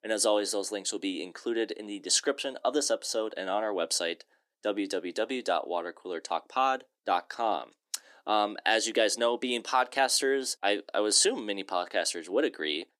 and as always those links will be included in the description of this episode and on our website www.watercoolertalkpod.com um, as you guys know being podcasters I, I would assume many podcasters would agree